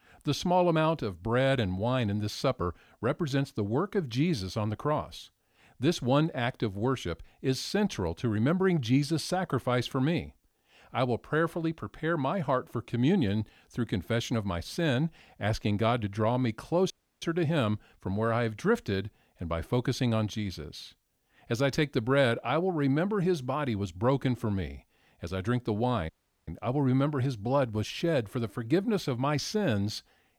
The small amount of bread and wine in this supper represents the work of Jesus on the cross. This one act of worship is central to remembering Jesus' sacrifice for me. I will prayerfully prepare my heart for communion through confession of my sin, asking God to draw me closer to Him from where I have drifted and by focusing on Jesus. As I take the bread, I will remember His body was broken for me. As I drink the wine, I will remember His blood was shed for the forgiveness of my sins